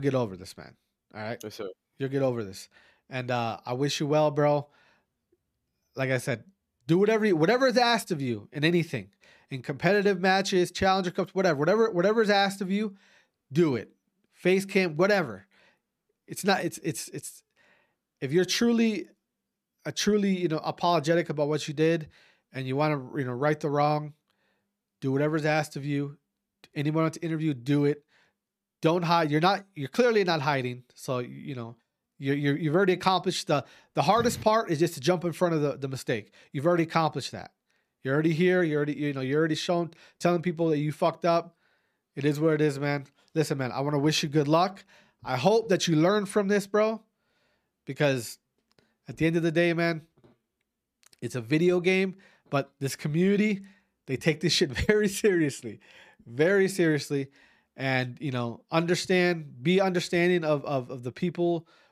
get over this, man. All right. You'll get over this. And uh, I wish you well, bro. Like I said, do whatever you, whatever is asked of you in anything, in competitive matches, challenger cups, whatever. Whatever whatever is asked of you, do it. Face camp, whatever. It's not, it's it's it's if you're truly a truly, you know, apologetic about what you did and you want to, you know, right the wrong, do whatever's asked of you. Anyone wants to interview, do it. Don't hide. You're not, you're clearly not hiding. So, you know, you're, you're, you've you already accomplished the, the hardest part is just to jump in front of the, the mistake. You've already accomplished that. You're already here. You're already, you know, you're already shown, telling people that you fucked up. It is where it is, man. Listen, man, I want to wish you good luck. I hope that you learn from this, bro. Because... At the end of the day, man, it's a video game, but this community, they take this shit very seriously, very seriously. And, you know, understand, be understanding of, of, of the people